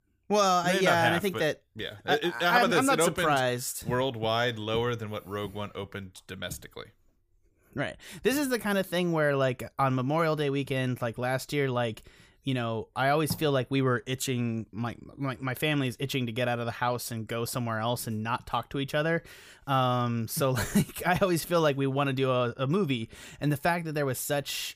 Well, I, yeah, half, and I think that yeah. Uh, How about I'm, this? I'm not it surprised. Worldwide, lower than what Rogue One opened domestically. Right. This is the kind of thing where, like, on Memorial Day weekend, like last year, like. You know, I always feel like we were itching. My, my my family is itching to get out of the house and go somewhere else and not talk to each other. Um, so like, I always feel like we want to do a, a movie. And the fact that there was such uh,